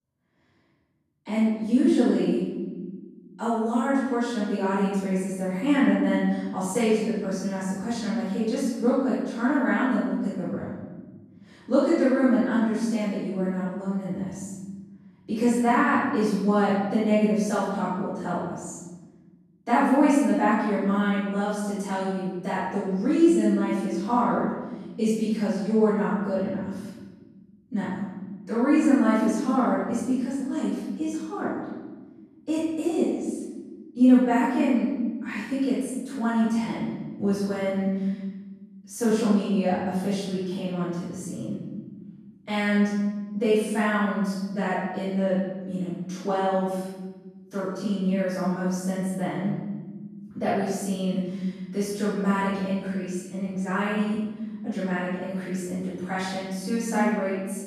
And usually, a large portion of the audience raises their hand. And then I'll say to the person who asked the question, I'm like, hey, just real quick, turn around and look at the room. Look at the room and understand that you are not alone in this. Because that is what the negative self talk will tell us. That voice in the back of your mind loves to tell you that the reason life is hard is because you're not good enough. No. The reason life is hard is because life is hard. It is. You know, back in, I think it's 2010, was when social media officially came onto the scene. And they found that in the, you know, 12, 13 years almost since then, that we've seen this dramatic increase in anxiety. A dramatic increase in depression, suicide rates